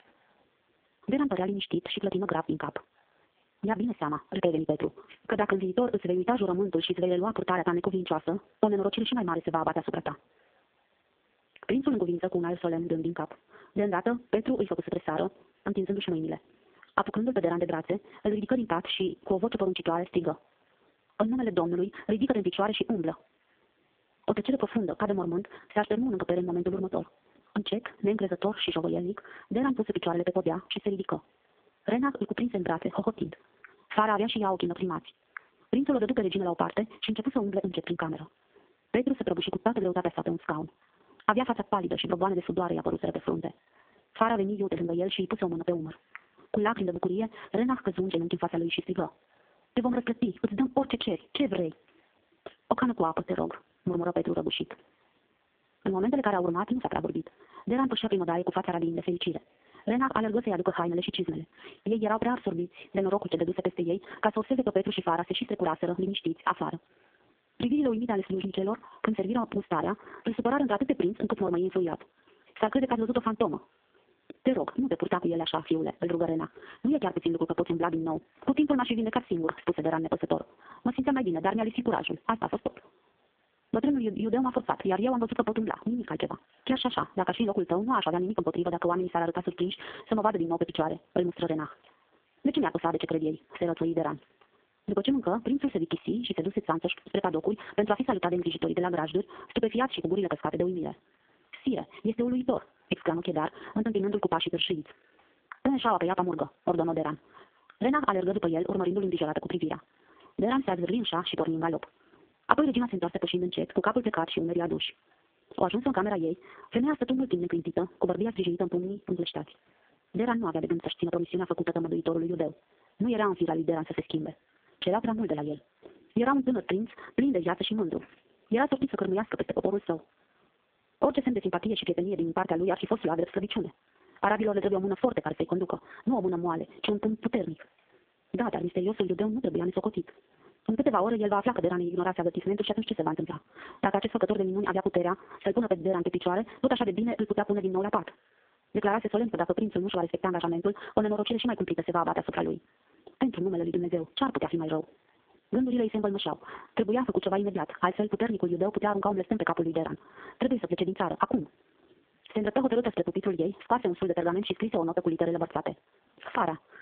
Deran părea liniștit și clătină grav din cap. Ia bine seama, îl preveni Petru, că dacă în viitor îți vei uita jurământul și îți vei relua purtarea ta necuvincioasă, o nenorocire și mai mare se va abate asupra ta. Prințul înguvință cu un aer solemn dând din cap. De îndată, Petru îi făcu să tresară, întinzându-și mâinile. Apucându-l pe Deran de brațe, îl ridică din pat și, cu o voce păruncitoare, strigă: În numele Domnului, ridică-te în picioare și umblă! O tăcere profundă, ca de mormânt, se așternu în încăpere în momentul următor. Încet, neîncrezător și șovăielnic, Deran puse picioarele pe podea și se ridică. Renah îl cuprinse în brațe, hohotind. Fara avea și ea ochii lacrimați. Prințul o dădu pe regină la o parte și începu să umble încet prin cameră. Petru se prăbuși cu toată greutatea sa pe un scaun. Avea fața palidă și broboane de sudoare i apăruseră pe frunte. Fara veni iute lângă el și îi puse o mână pe umăr. Cu lacrimi de bucurie, Rena căzunge în genunchi în fața lui și strigă. Te vom răsplăti, îți dăm orice ceri, ce vrei!" O cană cu apă, te rog, murmură Petru răgușit. În momentele care au urmat, nu s-a prea vorbit. Deran pășea prin odaie cu fața radin de fericire. Rena alergă să-i aducă hainele și cismele. Ei erau prea absorbiți de norocul ce dăduse peste ei ca să observe că Petru și Fara se și strecuraseră, liniștiți, afară. Privirile uimite ale slujnicelor, când serviră gustarea îl supără într-atât pe prinț încât mormăie înfuriat. S-ar crede că ați văzut o fantomă. Te rog, nu te purta cu ele așa, fiule, îl rugă Rena. Nu e chiar puțin lucru că poți umbla din nou. Cu timpul m-aș fi vindecat singur, spuse de ran nepăsător. Mă simțeam mai bine, dar mi-a lipsit curajul. Asta a fost tot. Bătrânul iudeu m-a forțat, iar eu am văzut că pot umbla. Nimic altceva. Chiar și așa, dacă aș fi în locul tău, nu aș avea nimic împotrivă dacă oamenii s-ar arăta surprinși să mă vadă din nou pe picioare, îl mustră Renah. De ce mi-ar păsa de ce cred ei? Se rățoii de ran. După ce mâncă, prințul se dichisi și se duse țanțoși spre padocuri pentru a fi salutat de îngrijitorii de la grajduri, stupefiați și cu gurile căscate de uimire. Sire, este uluitor!" exclamă Chedar, întâmpinându-l cu pașii târșiiți. Pune șaua pe iapa murgă, ordonă Deran. Rena alergă după el, urmărindu-l îngrijorată cu privirea. Deran se a în șa și porni în galop. Apoi regina se întoarse pășind încet, cu capul plecat și umerii aduși. O ajunsă în camera ei, femeia stătu mult timp neclintită, cu bărbia sprijinită în pumnii, încleștați. Deran nu avea de gând să-și țină promisiunea făcută tămăduitorului iudeu. Nu era în firea lui Deran să se schimbe. Cereau prea mult de la el. Era un tânăr prinț, plin de viață și mândru. Era sortit să cărmuiască peste poporul său. Orice semn de simpatie și prietenie din partea lui ar fi fost luat drept slăbiciune. Arabilor le trebuie o mână forte care să-i conducă, nu o mână moale, ci un punct puternic. Da, dar misteriosul iudeu nu trebuia nesocotit. În câteva ore el va afla că Deran îi ignorase avertismentul și atunci ce se va întâmpla. Dacă acest făcător de minuni avea puterea să-l pună pe Deran pe picioare, tot așa de bine îl putea pune din nou la pat. Declarase solemn că dacă prințul nu își va respecta angajamentul, o nenorocire și mai cumplită se va abate asupra lui. Pentru numele lui Dumnezeu, ce ar putea fi mai rău? Gândurile îi se învălmășeau. Trebuia făcut ceva imediat, altfel puternicul iudeu putea arunca un blestem pe capul lui Deran. Trebuie să plece din țară, acum! Se îndreptă hotărâtă spre pupitrul ei, scoase un sul de pergament și scrise o notă cu literele lăbărțate. Fara